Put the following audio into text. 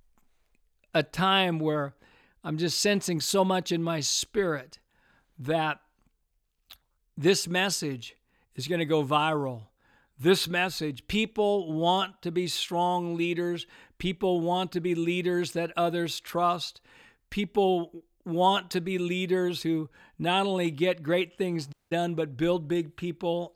a time where I'm just sensing so much in my spirit that this message is going to go viral. This message, people want to be strong leaders, people want to be leaders that others trust. People Want to be leaders who not only get great things done but build big people